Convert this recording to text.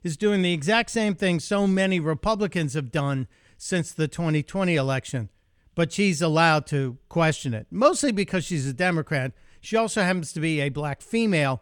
is doing the exact same thing so many Republicans have done since the twenty twenty election, but she's allowed to question it mostly because she's a Democrat. She also happens to be a black female,